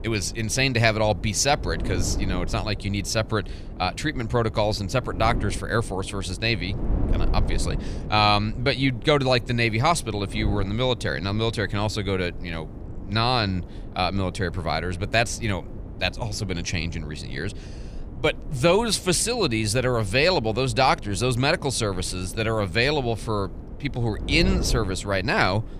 it was insane to have it all be separate because, you know, it's not like you need separate uh, treatment protocols and separate doctors for air force versus navy, kinda obviously. Um, but you'd go to, like, the navy hospital if you were in the military. now, the military can also go to, you know, non-military uh, providers but that's you know that's also been a change in recent years but those facilities that are available those doctors those medical services that are available for people who are in service right now